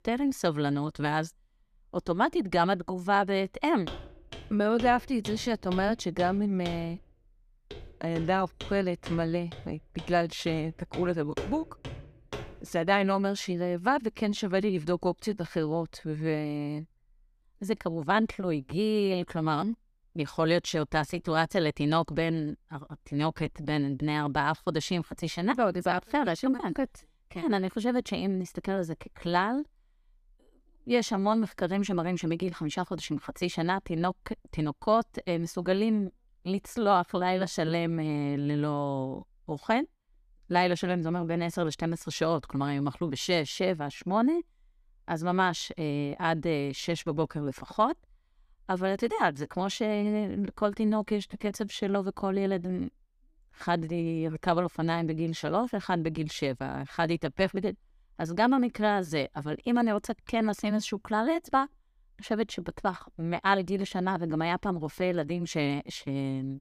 עם סבלנות, ואז אוטומטית גם התגובה בהתאם. מאוד אהבתי את זה שאת אומרת שגם אם... עם... הילדה אוכלת מלא בגלל שתקעו לזה את זה עדיין אומר שהיא רעבה, וכן שווה לי לבדוק אופציות אחרות. וזה כמובן כאילו לא הגיע, כלומר, יכול להיות שאותה סיטואציה לתינוק בן... התינוקת בן בני ארבעה חודשים, חצי שנה. ועוד איזה אפשר להשאיר אותם. כן. כן, אני חושבת שאם נסתכל על זה ככלל, יש המון מחקרים שמראים שמגיל חמישה חודשים, חצי שנה, תינוק... תינוקות מסוגלים... לצלוח לילה שלם ללא אוכל. לילה שלם זה אומר בין 10 ל-12 שעות, כלומר, הם אכלו ב-6, 7, 8, אז ממש אה, עד 6 בבוקר לפחות. אבל את יודעת, זה כמו שלכל תינוק יש את הקצב שלו, וכל ילד, אחד ירכב על אופניים בגיל 3, אחד בגיל 7, אחד יתהפך בגיל... אז גם במקרה הזה, אבל אם אני רוצה כן לשים איזשהו קלארי אצבע, חושבת שבטווח מעל גיל שנה, וגם היה פעם רופא ילדים